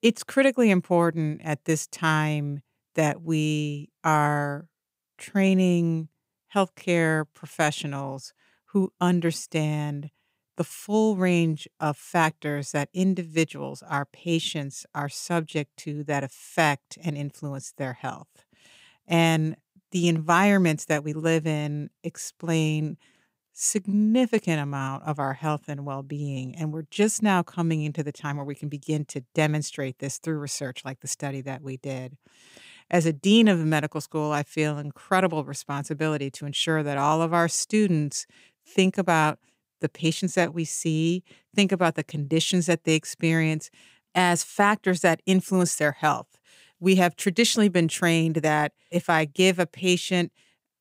It's critically important at this time that we are training healthcare professionals who understand the full range of factors that individuals, our patients, are subject to that affect and influence their health, and the environments that we live in explain significant amount of our health and well-being and we're just now coming into the time where we can begin to demonstrate this through research like the study that we did as a dean of a medical school I feel incredible responsibility to ensure that all of our students think about the patients that we see think about the conditions that they experience as factors that influence their health we have traditionally been trained that if I give a patient